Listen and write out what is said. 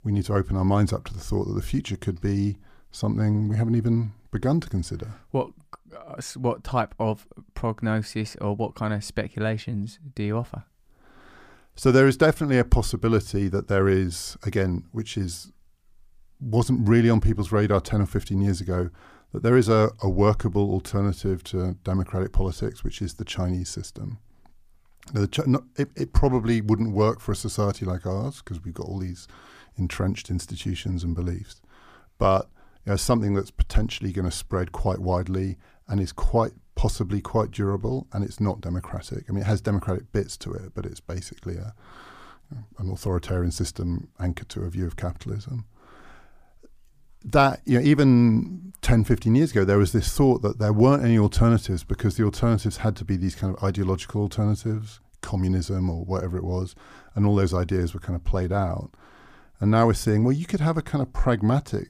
We need to open our minds up to the thought that the future could be something we haven't even begun to consider what uh, what type of prognosis or what kind of speculations do you offer so there is definitely a possibility that there is again, which is wasn't really on people's radar 10 or 15 years ago, that there is a, a workable alternative to democratic politics, which is the Chinese system. Now the Ch- not, it, it probably wouldn't work for a society like ours, because we've got all these entrenched institutions and beliefs, but you know, something that's potentially gonna spread quite widely, and is quite possibly quite durable, and it's not democratic. I mean, it has democratic bits to it, but it's basically a, an authoritarian system anchored to a view of capitalism. That you know, even 10, 15 years ago, there was this thought that there weren't any alternatives because the alternatives had to be these kind of ideological alternatives, communism or whatever it was, and all those ideas were kind of played out. And now we're seeing, well, you could have a kind of